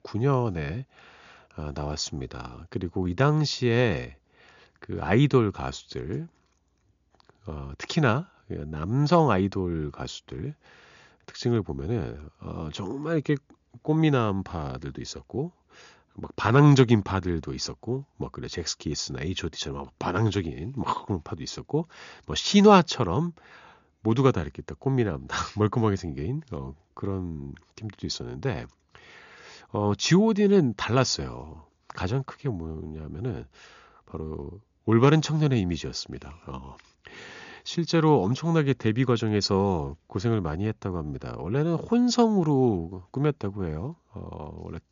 1999년에 어, 나왔습니다. 그리고 이 당시에 그 아이돌 가수들, 어, 특히나 남성 아이돌 가수들 특징을 보면은, 어, 정말 이렇게 꽃미남파들도 있었고, 막 반항적인 파들도 있었고, 뭐 그래, 잭스키스나 에이조디처럼 반항적인 그런 파도 있었고, 뭐 신화처럼 모두가 다르겠다 꽃미남, 멀끔하게 생긴 어, 그런 팀들도 있었는데, 어 G.O.D는 달랐어요. 가장 크게 뭐냐면은 바로 올바른 청년의 이미지였습니다. 어. 실제로 엄청나게 데뷔 과정에서 고생을 많이 했다고 합니다. 원래는 혼성으로 꾸몄다고 해요. 어, 원래